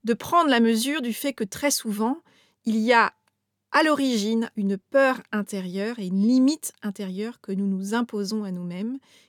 de prendre la mesure du fait que très souvent, il y a à l'origine une peur intérieure et une limite intérieure que nous nous imposons à nous-mêmes,